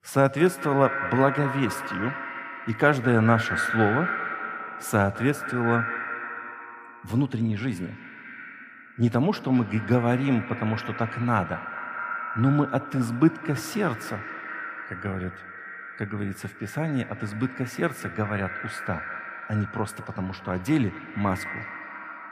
соответствовало благовестию, и каждое наше слово соответствовало внутренней жизни. Не тому, что мы говорим, потому что так надо, но мы от избытка сердца, как, говорят, как говорится в Писании, от избытка сердца говорят уста, а не просто потому, что одели маску